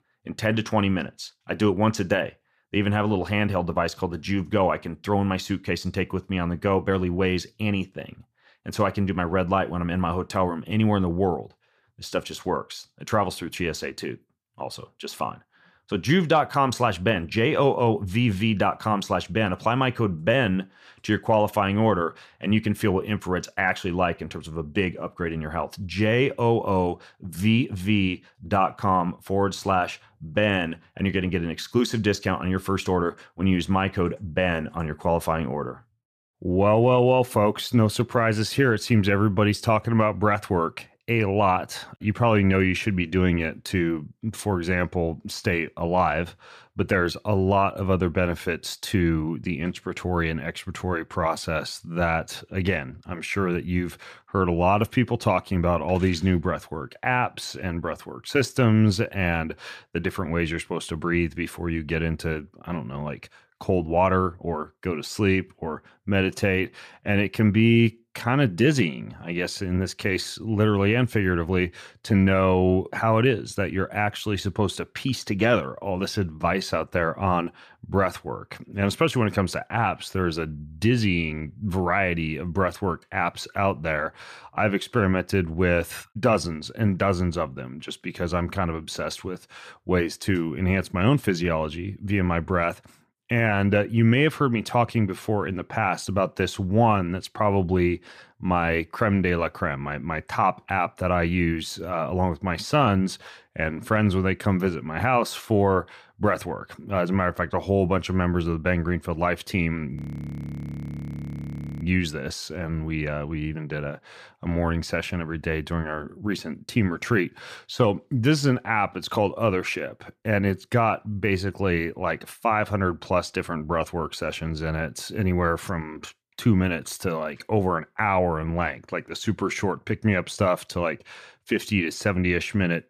In 10 to 20 minutes. I do it once a day. They even have a little handheld device called the Juve Go. I can throw in my suitcase and take it with me on the go. Barely weighs anything. And so I can do my red light when I'm in my hotel room anywhere in the world. This stuff just works. It travels through GSA too, also, just fine. So juve.com slash Ben, J O O V V dot com slash Ben, apply my code BEN to your qualifying order and you can feel what infrared's actually like in terms of a big upgrade in your health. J O O V V dot com forward slash Ben, and you're going to get an exclusive discount on your first order when you use my code BEN on your qualifying order. Well, well, well, folks, no surprises here. It seems everybody's talking about breath work. A lot. You probably know you should be doing it to, for example, stay alive, but there's a lot of other benefits to the inspiratory and expiratory process. That, again, I'm sure that you've heard a lot of people talking about all these new breathwork apps and breathwork systems and the different ways you're supposed to breathe before you get into, I don't know, like cold water or go to sleep or meditate. And it can be Kind of dizzying, I guess, in this case, literally and figuratively, to know how it is that you're actually supposed to piece together all this advice out there on breath work. And especially when it comes to apps, there's a dizzying variety of breath work apps out there. I've experimented with dozens and dozens of them just because I'm kind of obsessed with ways to enhance my own physiology via my breath. And uh, you may have heard me talking before in the past about this one that's probably. My creme de la creme, my, my top app that I use uh, along with my sons and friends when they come visit my house for breath work. Uh, as a matter of fact, a whole bunch of members of the Ben Greenfield Life team use this. And we uh, we even did a, a morning session every day during our recent team retreat. So, this is an app, it's called Othership, and it's got basically like 500 plus different breath work sessions in it, anywhere from Two minutes to like over an hour in length, like the super short pick me up stuff to like fifty to seventy-ish minute,